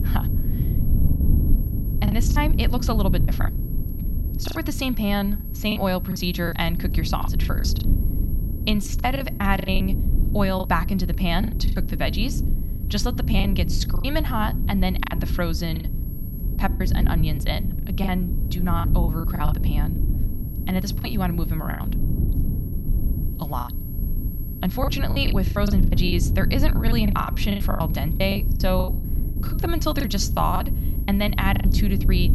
Huh. And this time, it looks a little bit different. Start with the same pan, same oil procedure, and cook your sausage first. Instead of adding Oil back into the pan to cook the veggies. Just let the pan get screaming hot and then add the frozen peppers and onions in. Again, do not overcrowd the pan. And at this point, you want to move them around a lot. Unfortunately, with frozen veggies, there isn't really an option for al dente, so cook them until they're just thawed and then add in two to three